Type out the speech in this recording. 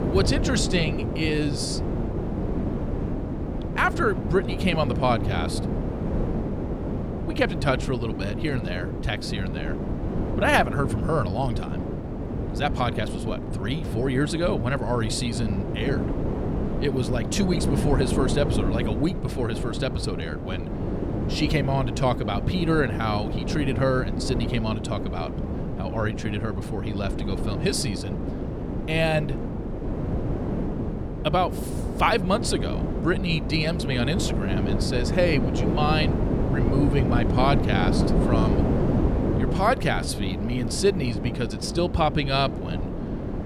What's interesting is after Brittany came on the podcast, we kept in touch for a little bit here and there, texts here and there, but I haven't heard from her in a long time. That podcast was what three, four years ago, whenever Ari's season aired. It was like two weeks before his first episode, or like a week before his first episode aired, when she came on to talk about Peter and how he treated her. And Sydney came on to talk about how Ari treated her before he left to go film his season. And about five months ago, Brittany DMs me on Instagram and says, Hey, would you mind removing my podcast from your podcast feed me and sydney's because it's still popping up when